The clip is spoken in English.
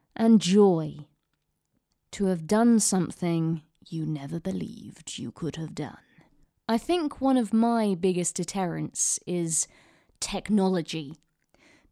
and joy. To have done something you never believed you could have done. I think one of my biggest deterrents is technology.